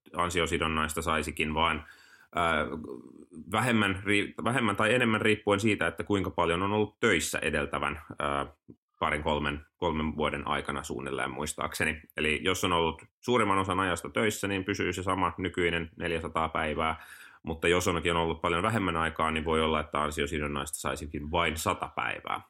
ansiosidonnaista saisikin vain vähemmän, vähemmän tai enemmän riippuen siitä, että kuinka paljon on ollut töissä edeltävän parin kolmen, kolmen vuoden aikana suunnilleen muistaakseni. Eli jos on ollut suurimman osan ajasta töissä, niin pysyy se sama nykyinen 400 päivää mutta jos onkin on ollut paljon vähemmän aikaa, niin voi olla, että ansiosidonnaista saisikin vain sata päivää.